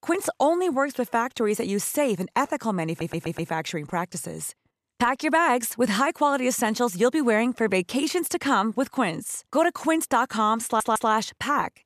Quince only works with factories that use safe and ethical manufacturing practices. Pack your bags with high quality essentials you'll be wearing for vacations to come with Quince. Go to slash pack